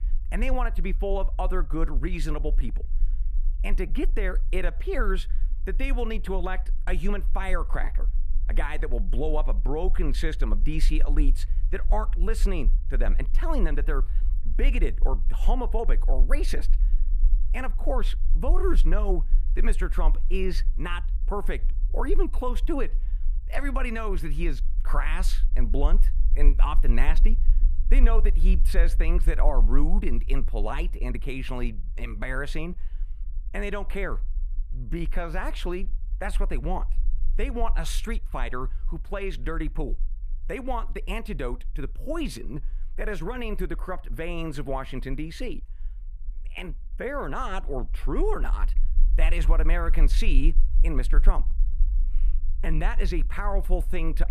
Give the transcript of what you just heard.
and they want it to be full of other good, reasonable people. And to get there, it appears that they will need to elect a human firecracker, a guy that will blow up a broken system of DC elites that aren't listening to them and telling them that they're bigoted or homophobic or racist. And of course, voters know that Mr. Trump is not perfect or even close to it. Everybody knows that he is crass and blunt and often nasty. They know that he says things that are rude and impolite and occasionally embarrassing. And they don't care because actually, that's what they want. They want a street fighter who plays dirty pool. They want the antidote to the poison that is running through the corrupt veins of Washington, D.C. And fair or not, or true or not, that is what Americans see in Mr. Trump. And that is a powerful thing to